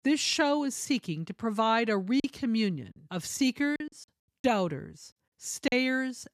This show is seeking to provide a re communion of seekers, doubters, stayers,